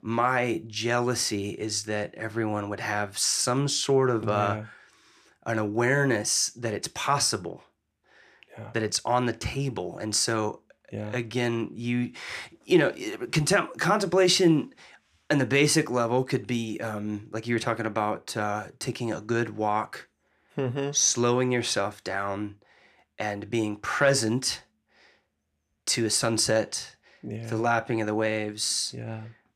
My jealousy is that everyone would have some sort of yeah. a an awareness that it's possible, yeah. that it's on the table, and so yeah. again, you you know contempl- contemplation. And the basic level could be um, like you were talking about uh, taking a good walk, mm-hmm. slowing yourself down, and being present to a sunset, yeah. the lapping of the waves.